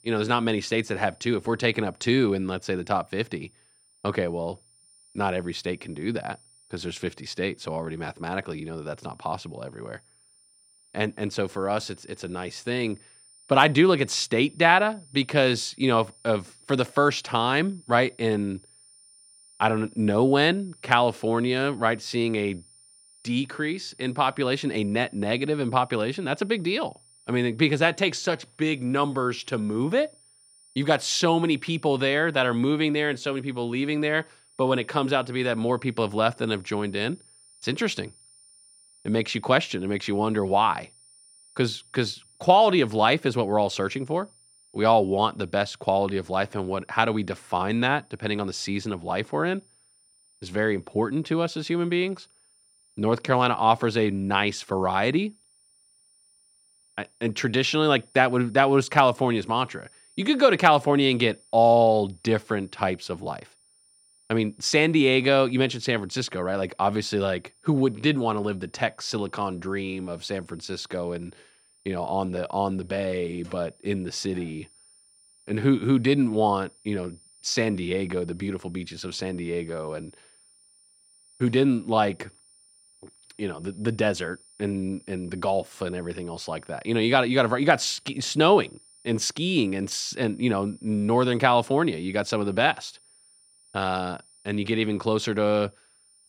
you know there's not many states that have two. If we're taking up two in let's say the top 50, okay, well, not every state can do that because there's 50 states. so already mathematically, you know that that's not possible everywhere. And, and so for us it's it's a nice thing. But I do look at state data because you know of for the first time right in I don't know when California, right seeing a decrease in population, a net negative in population, that's a big deal. I mean because that takes such big numbers to move it. You've got so many people there that are moving there and so many people leaving there, but when it comes out to be that more people have left than have joined in, it's interesting. It makes you question, it makes you wonder why. Cuz cuz quality of life is what we're all searching for. We all want the best quality of life and what how do we define that depending on the season of life we're in? Is very important to us as human beings. North Carolina offers a nice variety. And traditionally, like that would that was California's mantra. You could go to California and get all different types of life. I mean, San Diego, you mentioned San Francisco, right? Like obviously, like who didn't want to live the tech silicon dream of San Francisco and you know on the on the bay, but in the city? And who, who didn't want, you know, San Diego, the beautiful beaches of San Diego, and who didn't like, you know, the, the desert. In, in the Gulf and everything else like that. You know, you got you got you got snowing and skiing and and you know, Northern California. You got some of the best. Uh, and you get even closer to